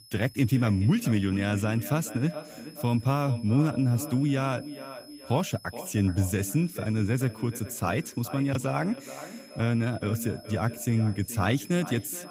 direkt im Thema Multimillionär sein fast. Ne? Vor ein paar Monaten hast du ja Porsche-Aktien besessen für eine sehr sehr kurze Zeit, muss man ja sagen. Äh, ne? Du hast ja die Aktien gezeichnet. Jetzt